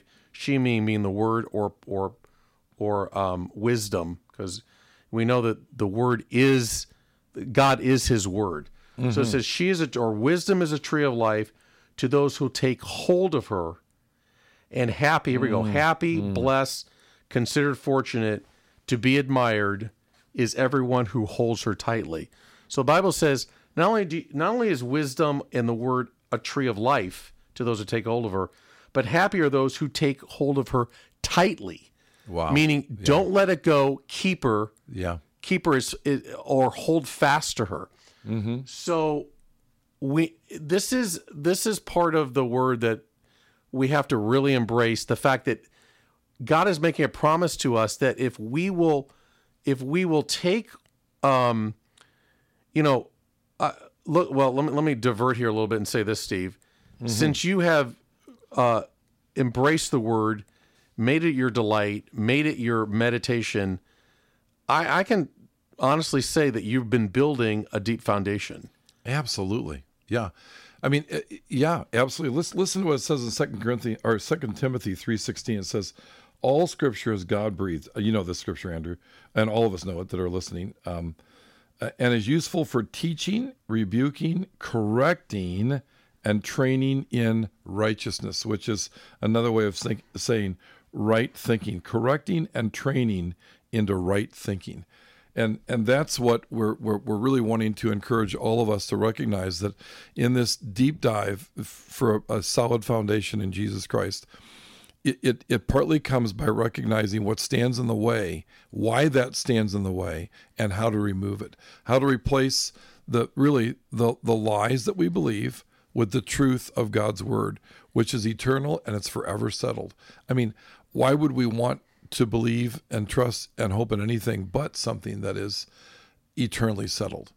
She mean mean the word or or or um, wisdom because we know that the word is God is his word. Mm-hmm. So it says she is a or wisdom is a tree of life to those who take hold of her. And happy here we go happy blessed considered fortunate to be admired is everyone who holds her tightly so the Bible says not only do you, not only is wisdom in the word a tree of life to those who take hold of her but happy are those who take hold of her tightly wow meaning yeah. don't let it go keep her yeah keep her is, is or hold fast to her mm-hmm. so we this is this is part of the word that we have to really embrace the fact that God is making a promise to us that if we will, if we will take, um, you know, uh, look, well, let me, let me divert here a little bit and say this, Steve. Mm-hmm. Since you have uh, embraced the word, made it your delight, made it your meditation, I, I can honestly say that you've been building a deep foundation. Absolutely. Yeah, I mean, yeah, absolutely. Let's listen to what it says in Second Corinthians or Second Timothy three sixteen. It says, "All Scripture is God breathed." You know this Scripture, Andrew, and all of us know it that are listening. Um, and is useful for teaching, rebuking, correcting, and training in righteousness, which is another way of think, saying right thinking. Correcting and training into right thinking. And, and that's what we're, we're we're really wanting to encourage all of us to recognize that in this deep dive for a, a solid foundation in Jesus Christ, it, it, it partly comes by recognizing what stands in the way, why that stands in the way, and how to remove it, how to replace the really the the lies that we believe with the truth of God's word, which is eternal and it's forever settled. I mean, why would we want? to believe and trust and hope in anything but something that is eternally settled